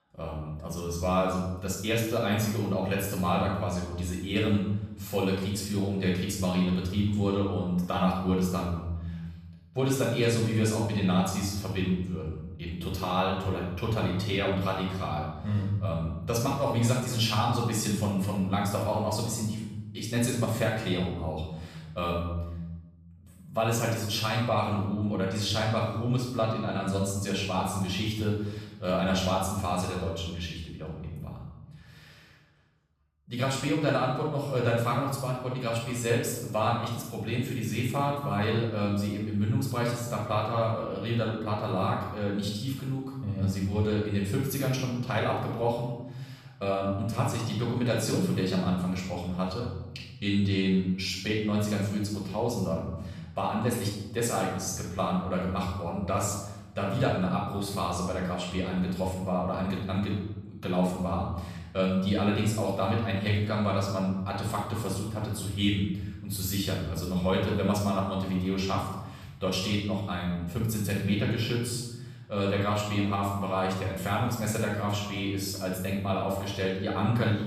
Also, es war also das erste, einzige und auch letzte Mal dann quasi, wo diese ehrenvolle Kriegsführung der Kriegsmarine betrieben wurde und danach wurde es dann, wurde es dann eher so, wie wir es auch mit den Nazis verbinden würden. Eben total, totalitär und radikal. Mhm. Das macht auch, wie gesagt, diesen Charme so ein bisschen von, von Langsdorff auch und auch so ein bisschen die, ich nenne es jetzt mal Verklärung auch weil es halt diesen scheinbaren Ruhm oder dieses scheinbare Ruhmesblatt in einer ansonsten sehr schwarzen Geschichte, äh, einer schwarzen Phase der deutschen Geschichte wiederum eben war. Die Graf Spee, um deine Antwort noch, äh, deine Frage noch zu beantworten, die Graf Spee selbst war ein echtes Problem für die Seefahrt, weil ähm, sie eben im Mündungsbereich des da Plata, äh, Rio del Plata lag, äh, nicht tief genug. Ja. Also sie wurde in den 50ern schon teilabgebrochen. Teil abgebrochen. Äh, und tatsächlich, die Dokumentation, von der ich am Anfang gesprochen hatte, in den späten 90ern, frühen 2000ern war anlässlich des Ereignisses geplant oder gemacht worden, dass da wieder eine Abbruchsphase bei der Graf Spee eingetroffen war oder angelaufen ange- ange- war, ähm, die allerdings auch damit einhergegangen war, dass man Artefakte versucht hatte zu heben und zu sichern. Also noch heute, wenn man es mal nach Montevideo schafft, dort steht noch ein 15 Zentimeter Geschütz äh, der Graf Spee im Hafenbereich. Der Entfernungsmesser der Graf Spee ist als Denkmal aufgestellt. Ihr Anker